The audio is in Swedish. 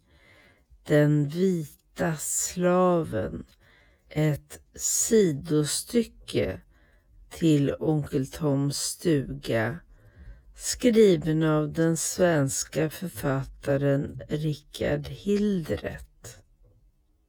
Den vita slaven. Ett sidostycke till onkel Toms stuga skriven av den svenska författaren Rickard Hildret.